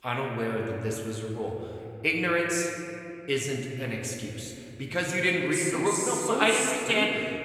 unaware that this was a rule. Ignorance. Isn't an excuse because you didn't it's read so, the rules. No, so but I understand.